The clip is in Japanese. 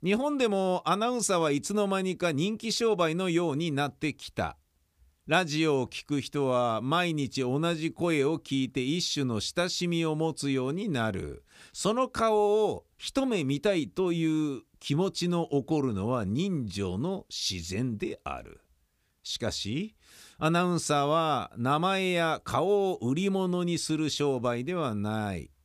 日本でもアナウンサーはいつの間にか人気商売のようになってきた。ラジオを聞く人は毎日同じ声を聞いて一種の親しみを持つようになる。その顔を一目見たいという気持ちの起こるのは人情の自然である。しかしアナウンサーは名前や顔を売り物にする商売ではない。